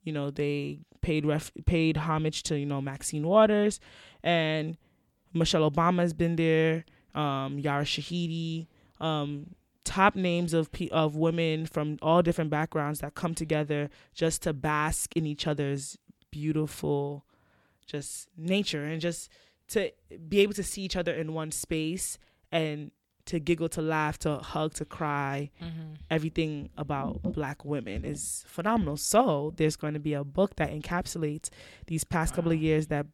you know they paid ref- paid homage to you know Maxine Waters, and Michelle Obama has been there. Um, Yara Shahidi, um, top names of pe- of women from all different backgrounds that come together just to bask in each other's beautiful, just nature and just to be able to see each other in one space and. To giggle, to laugh, to hug, to cry—everything mm-hmm. about black women is phenomenal. So there's going to be a book that encapsulates these past wow. couple of years that